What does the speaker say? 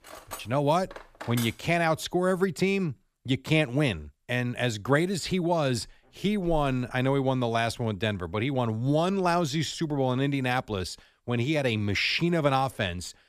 But you know what? When you can't outscore every team, you can't win. And as great as he was, he won. I know he won the last one with Denver, but he won one lousy Super Bowl in Indianapolis when he had a machine of an offense